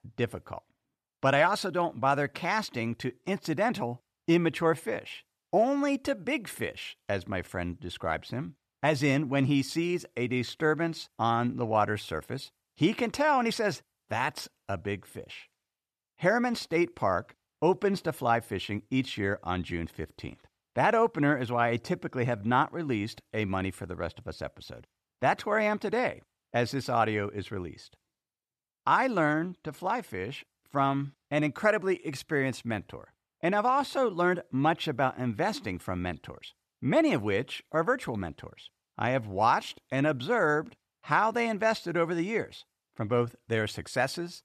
difficult. But I also don't bother casting to incidental, immature fish, only to big fish, as my friend describes him. As in, when he sees a disturbance on the water's surface, he can tell and he says, that's a big fish. Harriman State Park opens to fly fishing each year on June 15th. That opener is why I typically have not released a Money for the Rest of Us episode. That's where I am today as this audio is released. I learned to fly fish from an incredibly experienced mentor. And I've also learned much about investing from mentors, many of which are virtual mentors. I have watched and observed how they invested over the years from both their successes